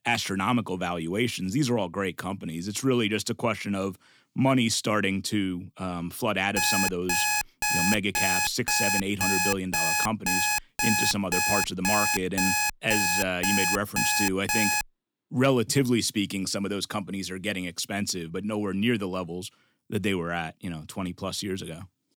astronomical valuations these are all great companies it's really just a question of money starting to um, flood out of some of those you know six, seven, six seven eight hundred billion dollar companies into some other parts of the market and as uh, you made reference to i think relatively speaking some of those companies are getting expensive but nowhere near the levels that they were at you know 20 plus years ago